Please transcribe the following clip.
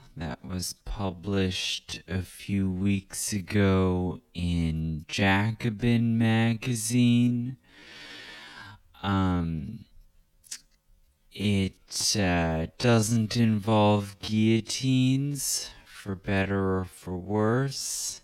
that was published a few weeks ago in Jacobin Magazine. Um, it uh, doesn't involve guillotines, for better or for worse,